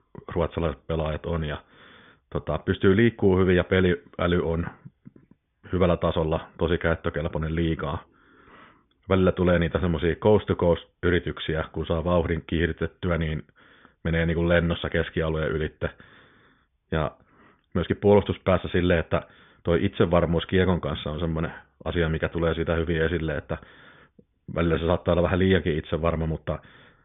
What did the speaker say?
ruotsalaiset pelaajat on. Ja, tota, pystyy liikkuu hyvin ja peliäly on hyvällä tasolla, tosi käyttökelpoinen liikaa. Välillä tulee niitä semmoisia coast to coast yrityksiä, kun saa vauhdin kiihdytettyä, niin menee niin kuin lennossa keskialueen ylitte. Ja myöskin puolustuspäässä silleen, että toi itsevarmuus kiekon kanssa on semmoinen asia, mikä tulee siitä hyvin esille, että välillä se saattaa olla vähän liiankin itsevarma, mutta